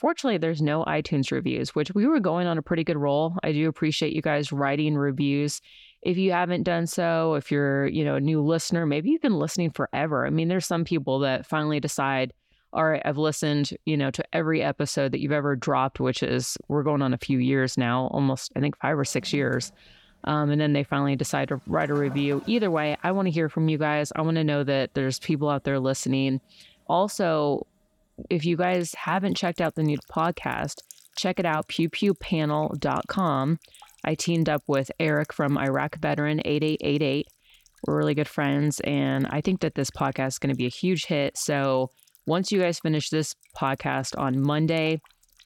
there's no iTunes reviews, which we were going on a pretty good roll. I do appreciate you guys writing reviews. If you haven't done so, if you're, you know, a new listener, maybe you've been listening forever. I mean, there's some people that finally decide all right, I've listened, you know, to every episode that you've ever dropped, which is we're going on a few years now, almost I think 5 or 6 years. Um, and then they finally decide to write a review. Either way, I want to hear from you guys. I want to know that there's people out there listening. Also, if you guys haven't checked out the new podcast, check it out pupupanel.com. I teamed up with Eric from Iraq Veteran 8888. We're really good friends and I think that this podcast is going to be a huge hit. So once you guys finish this podcast on Monday,